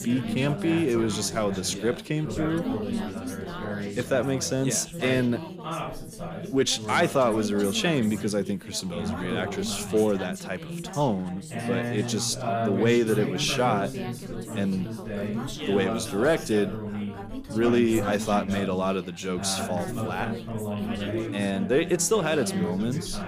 be campy. It was just how the script yeah. came through, if that makes sense. Yeah. And which I thought was a real shame because I think Kristen Bell is a great actress for that type of tone. But it just, the way that it was shot and the way it was directed, really, I thought made a lot of the jokes fall flat. And they, it still had its moments.